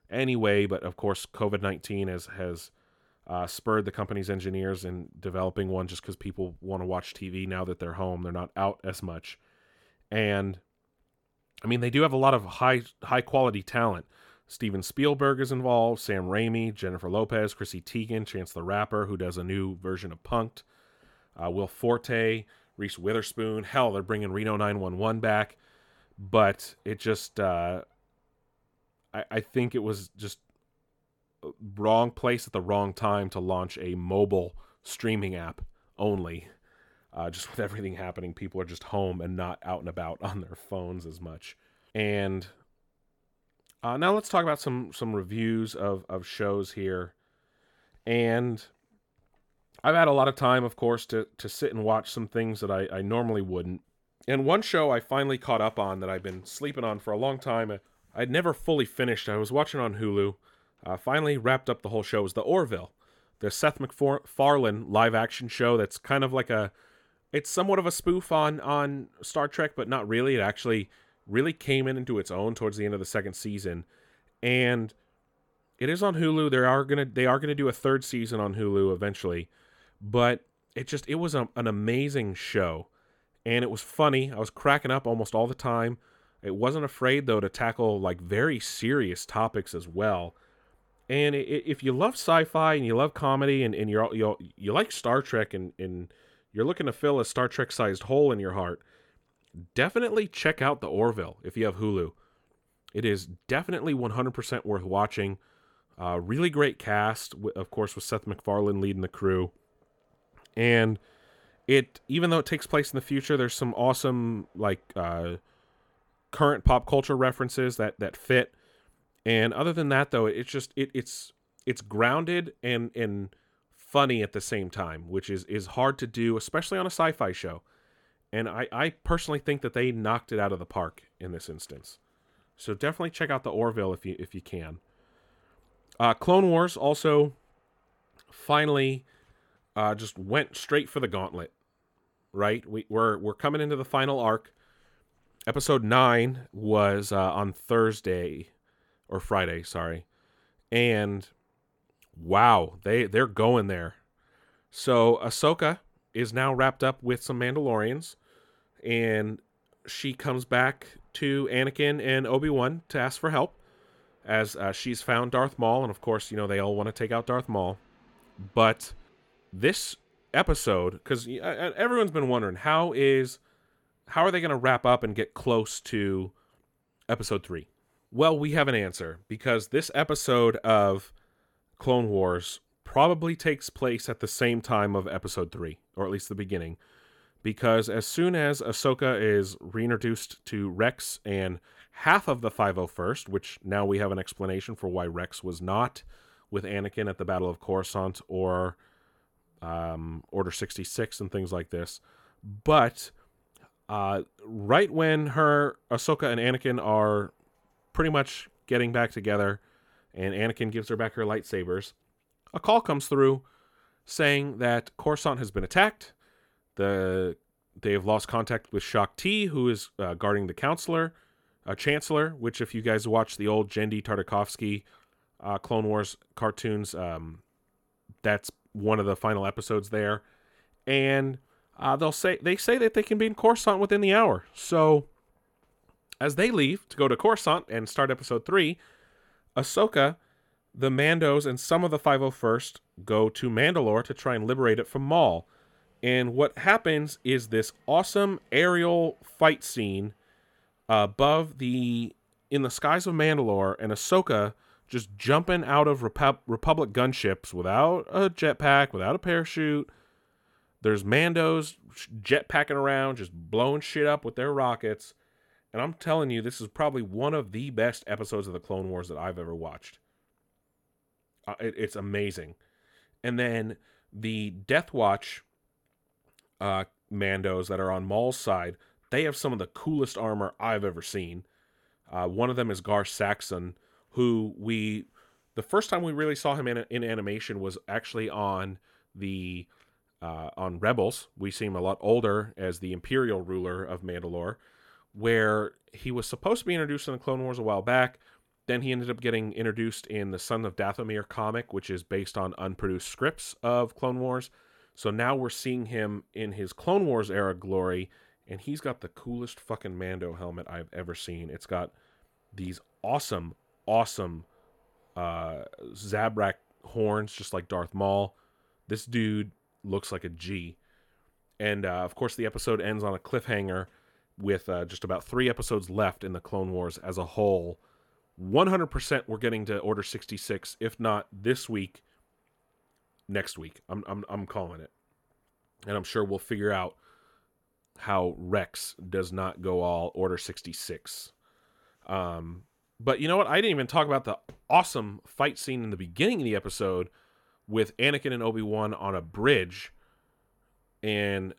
anyway, but of course, COVID 19 has, has uh, spurred the company's engineers in developing one just because people want to watch TV now that they're home, they're not out as much. And. I mean, they do have a lot of high high quality talent. Steven Spielberg is involved. Sam Raimi, Jennifer Lopez, Chrissy Teigen, Chance the Rapper, who does a new version of Punked, uh, Will Forte, Reese Witherspoon. Hell, they're bringing Reno 911 back. But it just, uh, I I think it was just wrong place at the wrong time to launch a mobile streaming app only. Uh, just with everything happening, people are just home and not out and about on their phones as much. And uh, now let's talk about some some reviews of of shows here. And I've had a lot of time, of course, to to sit and watch some things that I, I normally wouldn't. And one show I finally caught up on that I've been sleeping on for a long time I'd never fully finished. I was watching on Hulu. Uh, finally wrapped up the whole show. It was the Orville, the Seth MacFarlane live action show that's kind of like a it's somewhat of a spoof on, on Star Trek but not really. It actually really came in into its own towards the end of the second season. And it is on Hulu. There are gonna, they are going to they are going to do a third season on Hulu eventually. But it just it was a, an amazing show and it was funny. I was cracking up almost all the time. It wasn't afraid though to tackle like very serious topics as well. And it, it, if you love sci-fi and you love comedy and, and you you're, you're like Star Trek and in you're looking to fill a Star Trek-sized hole in your heart. Definitely check out the Orville if you have Hulu. It is definitely 100% worth watching. Uh, really great cast, of course, with Seth MacFarlane leading the crew, and it. Even though it takes place in the future, there's some awesome like uh, current pop culture references that that fit. And other than that, though, it's just it, it's it's grounded and and. Funny at the same time, which is, is hard to do, especially on a sci-fi show. And I, I personally think that they knocked it out of the park in this instance. So definitely check out the Orville if you if you can. Uh, Clone Wars also finally uh, just went straight for the gauntlet. Right, we we're, we're coming into the final arc. Episode nine was uh, on Thursday, or Friday, sorry, and. Wow, they—they're going there. So Ahsoka is now wrapped up with some Mandalorians, and she comes back to Anakin and Obi Wan to ask for help, as uh, she's found Darth Maul. And of course, you know they all want to take out Darth Maul. But this episode, because everyone's been wondering, how is how are they going to wrap up and get close to Episode Three? Well, we have an answer because this episode of Clone Wars probably takes place at the same time of episode three, or at least the beginning, because as soon as Ahsoka is reintroduced to Rex and half of the 501st, which now we have an explanation for why Rex was not with Anakin at the Battle of Coruscant or um, Order 66 and things like this, but uh, right when her, Ahsoka, and Anakin are pretty much getting back together. And Anakin gives her back her lightsabers. A call comes through, saying that Coruscant has been attacked. The they have lost contact with Shock T, who is uh, guarding the Chancellor. A uh, Chancellor, which if you guys watch the old Genndy Tartakovsky uh, Clone Wars cartoons, um, that's one of the final episodes there. And uh, they'll say they say that they can be in Coruscant within the hour. So as they leave to go to Coruscant and start episode three. Ahsoka, the Mandos and some of the 501st go to Mandalore to try and liberate it from Maul. And what happens is this awesome aerial fight scene above the in the skies of Mandalore and Ahsoka just jumping out of Repu- Republic gunships without a jetpack, without a parachute. There's Mandos jetpacking around, just blowing shit up with their rockets. And I'm telling you, this is probably one of the best episodes of the Clone Wars that I've ever watched. It's amazing. And then the Death Watch uh, Mandos that are on Maul's side—they have some of the coolest armor I've ever seen. Uh, one of them is Gar Saxon, who we—the first time we really saw him in, in animation was actually on the uh, on Rebels. We see him a lot older as the Imperial ruler of Mandalore. Where he was supposed to be introduced in the Clone Wars a while back. Then he ended up getting introduced in the Son of Dathomir comic, which is based on unproduced scripts of Clone Wars. So now we're seeing him in his Clone Wars era glory, and he's got the coolest fucking Mando helmet I've ever seen. It's got these awesome, awesome uh, Zabrak horns, just like Darth Maul. This dude looks like a G. And uh, of course, the episode ends on a cliffhanger. With uh, just about three episodes left in the Clone Wars as a whole, 100% we're getting to Order 66. If not this week, next week. I'm, I'm, I'm calling it. And I'm sure we'll figure out how Rex does not go all Order 66. Um, but you know what? I didn't even talk about the awesome fight scene in the beginning of the episode with Anakin and Obi Wan on a bridge. And.